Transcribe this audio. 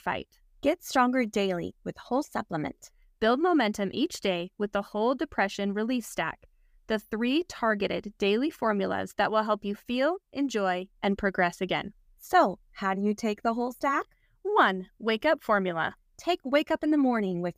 fight get stronger daily with whole supplement build momentum each day with the whole depression relief stack the three targeted daily formulas that will help you feel enjoy and progress again so, how do you take the whole stack? One, wake up formula. Take wake up in the morning with